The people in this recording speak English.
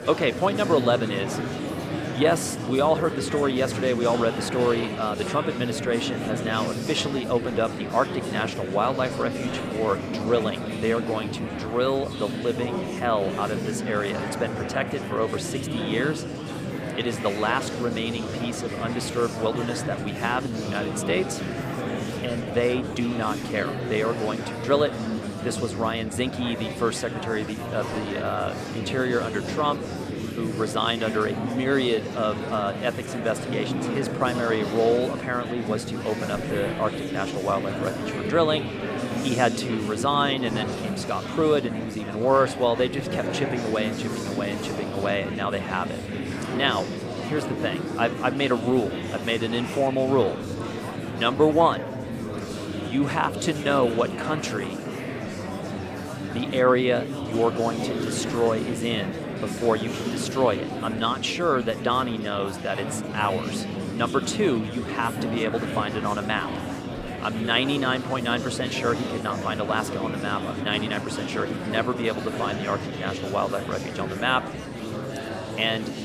Okay, point number 11 is. Yes, we all heard the story yesterday. We all read the story. Uh, the Trump administration has now officially opened up the Arctic National Wildlife Refuge for drilling. They are going to drill the living hell out of this area. It's been protected for over 60 years. It is the last remaining piece of undisturbed wilderness that we have in the United States, and they do not care. They are going to drill it. This was Ryan Zinke, the first Secretary of the, of the uh, Interior under Trump. Who resigned under a myriad of uh, ethics investigations? His primary role apparently was to open up the Arctic National Wildlife Refuge for drilling. He had to resign, and then came Scott Pruitt, and he was even worse. Well, they just kept chipping away and chipping away and chipping away, and now they have it. Now, here's the thing I've, I've made a rule, I've made an informal rule. Number one, you have to know what country the area you're going to destroy is in. Before you can destroy it, I'm not sure that Donnie knows that it's ours. Number two, you have to be able to find it on a map. I'm 99.9% sure he could not find Alaska on the map. I'm 99% sure he'd never be able to find the Arctic National Wildlife Refuge on the map. And